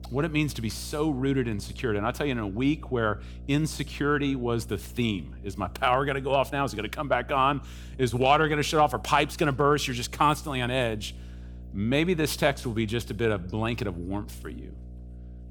What it means to be so rooted and secured. And I'll tell you in a week where insecurity was the theme is my power going to go off now? Is it going to come back on? Is water going to shut off or pipes going to burst? You're just constantly on edge. Maybe this text will be just a bit of blanket of warmth for you,